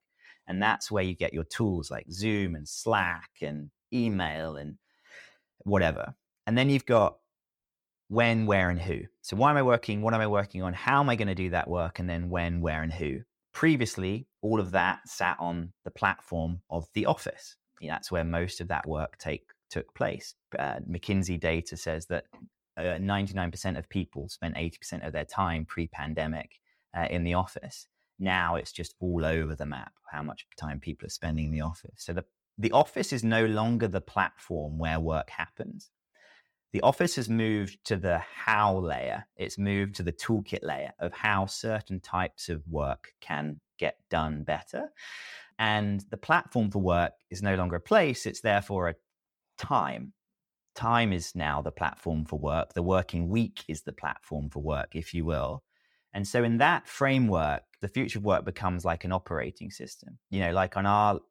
and that's where you get your tools like zoom and slack and email and whatever and then you've got when, where, and who. So, why am I working? What am I working on? How am I going to do that work? And then, when, where, and who. Previously, all of that sat on the platform of the office. That's where most of that work take, took place. Uh, McKinsey data says that uh, 99% of people spent 80% of their time pre pandemic uh, in the office. Now, it's just all over the map how much time people are spending in the office. So, the, the office is no longer the platform where work happens. The office has moved to the how layer. It's moved to the toolkit layer of how certain types of work can get done better. And the platform for work is no longer a place. It's therefore a time. Time is now the platform for work. The working week is the platform for work, if you will. And so, in that framework, the future of work becomes like an operating system. You know, like on our